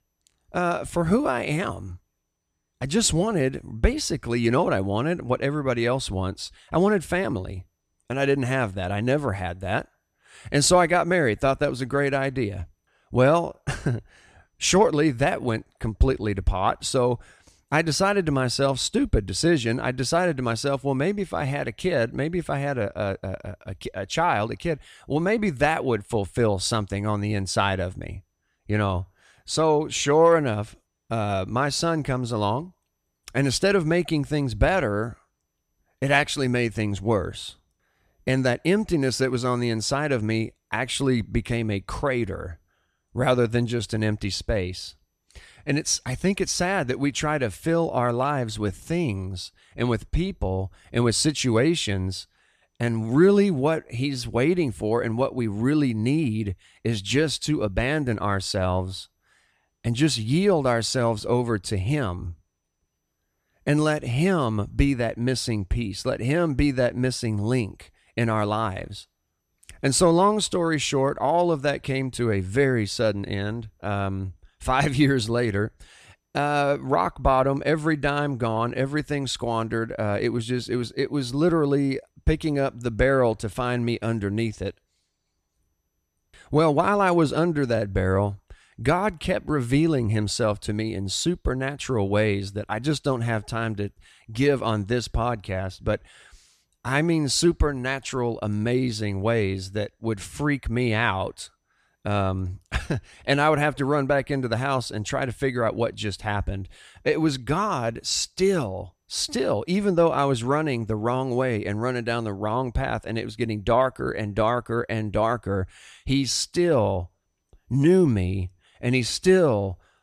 Uh, for who I am, I just wanted basically, you know what I wanted, what everybody else wants. I wanted family, and I didn't have that. I never had that. And so I got married, thought that was a great idea. Well, shortly that went completely to pot. So I decided to myself, stupid decision, I decided to myself, well, maybe if I had a kid, maybe if I had a, a, a, a, a child, a kid, well, maybe that would fulfill something on the inside of me, you know. So sure enough, uh, my son comes along, and instead of making things better, it actually made things worse. And that emptiness that was on the inside of me actually became a crater, rather than just an empty space. And it's I think it's sad that we try to fill our lives with things and with people and with situations. And really, what he's waiting for, and what we really need, is just to abandon ourselves. And just yield ourselves over to Him, and let Him be that missing piece. Let Him be that missing link in our lives. And so, long story short, all of that came to a very sudden end. Um, five years later, uh, rock bottom. Every dime gone. Everything squandered. Uh, it was just. It was. It was literally picking up the barrel to find me underneath it. Well, while I was under that barrel. God kept revealing himself to me in supernatural ways that I just don't have time to give on this podcast. But I mean, supernatural, amazing ways that would freak me out. Um, and I would have to run back into the house and try to figure out what just happened. It was God still, still, even though I was running the wrong way and running down the wrong path and it was getting darker and darker and darker, he still knew me and he still